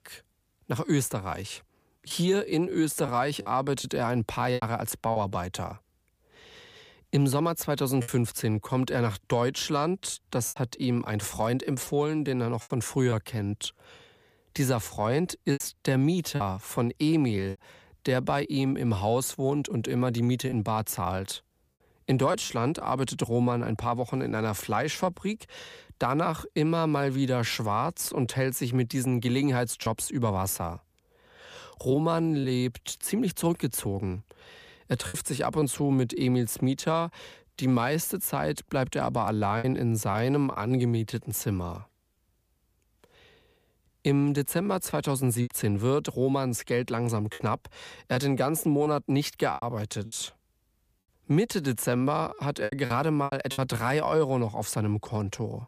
nach Österreich. Hier in Österreich arbeitet er ein paar Jahre als Bauarbeiter. Im Sommer 2015 kommt er nach Deutschland, das hat ihm ein Freund empfohlen, den er noch von früher kennt. Dieser Freund ist der Mieter von Emil, der bei ihm im Haus wohnt und immer die Miete in Bar zahlt. In Deutschland arbeitet Roman ein paar Wochen in einer Fleischfabrik, danach immer mal wieder schwarz und hält sich mit diesen Gelegenheitsjobs über Wasser. Roman lebt ziemlich zurückgezogen. Er trifft sich ab und zu mit Emils Mieter, die meiste Zeit bleibt er aber allein in seinem angemieteten Zimmer. Im Dezember 2017 wird Roman's Geld langsam knapp, er hat den ganzen Monat nicht gearbeitet. Mitte Dezember hat er gerade mal etwa drei Euro noch auf seinem Konto.